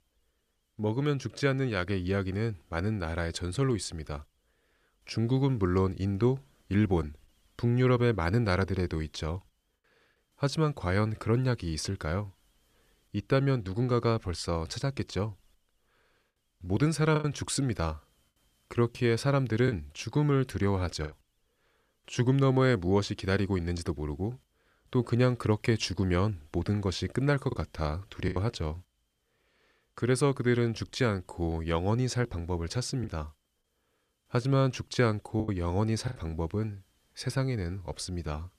먹으면 죽지 않는 약의 이야기는 많은 나라의 전설로 있습니다. 중국은 물론 인도, 일본. 북유럽의 많은 나라들에도 있죠. 하지만 과연 그런 약이 있을까요? 있다면 누군가가 벌써 찾았겠죠. 모든 사람은 죽습니다. 그렇기에 사람들은 죽음을 두려워하죠. 죽음 너머에 무엇이 기다리고 있는지도 모르고 또 그냥 그렇게 죽으면 모든 것이 끝날 것 같아 두려워하죠. 그래서 그들은 죽지 않고 영원히 살 방법을 찾습니다. 하지만 죽지 않고 영원히 살 방법은 세상에는 없습니다.